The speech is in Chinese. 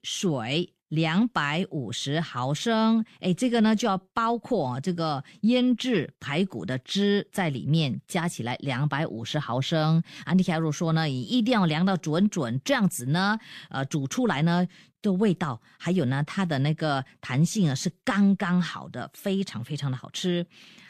水。两百五十毫升，哎，这个呢就要包括、啊、这个腌制排骨的汁在里面，加起来两百五十毫升。安迪卡若说呢，一定要量到准准，这样子呢，呃，煮出来呢的味道，还有呢，它的那个弹性啊是刚刚好的，非常非常的好吃